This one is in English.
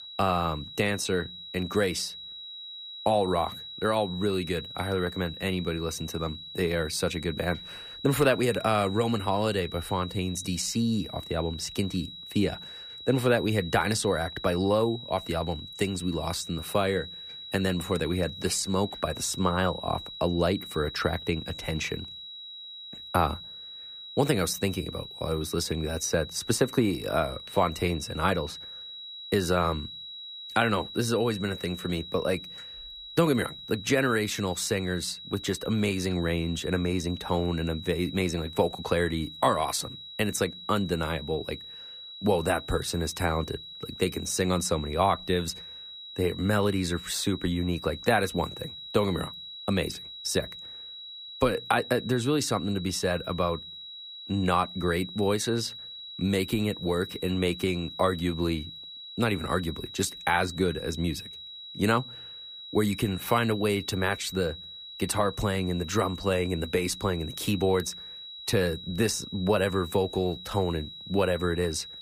um, "Dancer" and "Grace." All rock. They're all really good. I highly recommend anybody listen to them. They are such a good band then before that we had uh, roman holiday by fontaines d.c off the album skinty fia then before that we had dinosaur act by low off the album things we lost in the fire and then before that we had the smoke by the smile off a light for attracting attention uh, one thing i was thinking about while i was listening to that set specifically uh, fontaines and idols is um, i don't know this has always been a thing for me but like don't get me wrong like generational singers with just amazing range and amazing tone and amazing like vocal clarity are awesome and it's like undeniable like whoa that person is talented like they can sing on so many octaves their melodies are super unique like that is one thing don't get me wrong amazing sick but i, I there's really something to be said about not great voices making it work and making arguably not even arguably just as good as music you know where you can find a way to match the guitar playing and the drum playing and the bass playing and the keyboards to this whatever vocal tone and whatever it is,